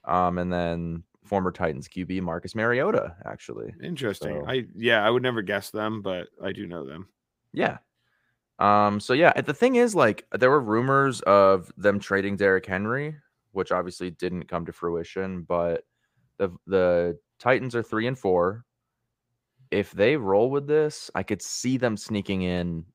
um and then former titans qb marcus mariota actually interesting so, i yeah i would never guess them but i do know them yeah um. So yeah, the thing is, like, there were rumors of them trading Derrick Henry, which obviously didn't come to fruition. But the the Titans are three and four. If they roll with this, I could see them sneaking in